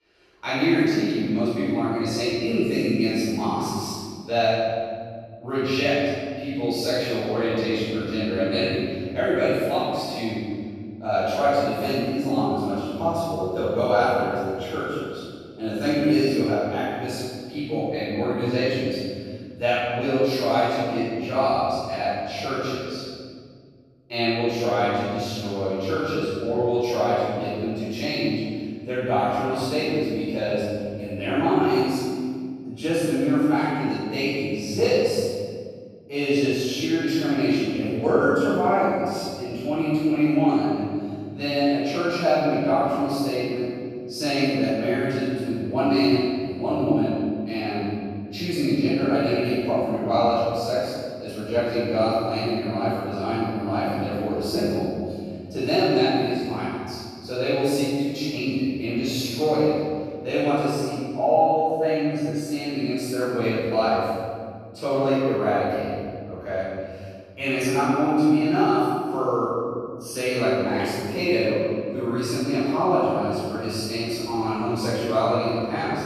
I guarantee you, most people aren't going to say anything against mosques that reject people's sexual orientation or gender identity. Everybody flocks to. Uh, try to defend islam as much as possible what they'll go after is the churches and the thing of it is you'll have activist people and organizations that will try to get jobs at churches and will try to destroy churches or will try to get them to change their doctrinal statements because in their minds just the mere factor that they exist is just sheer discrimination. If words are violence in 2021, then a church having a doctrinal statement saying that marriage is between one man and one woman and choosing a gender identity apart from your biological sex is rejecting God's plan in your life or design in your life and therefore is sinful, to them that is violence. So they will seek to change it and destroy it. They want to see all things that stand against their way of life. Totally eradicated. Okay. And it's not going to be enough for, say, like Max Licato, who recently apologized for his stance on homosexuality in the